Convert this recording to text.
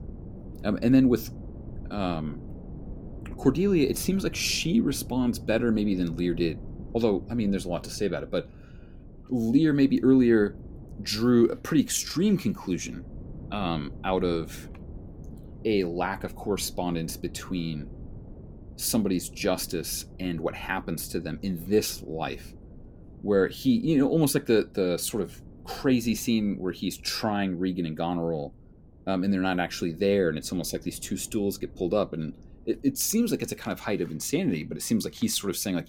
um, and then with um Cordelia, it seems like she responds better, maybe than Lear did. Although I mean, there's a lot to say about it, but Lear maybe earlier drew a pretty extreme conclusion um, out of a lack of correspondence between somebody's justice and what happens to them in this life, where he you know almost like the the sort of crazy scene where he's trying Regan and Goneril, um, and they're not actually there, and it's almost like these two stools get pulled up and it seems like it's a kind of height of insanity but it seems like he's sort of saying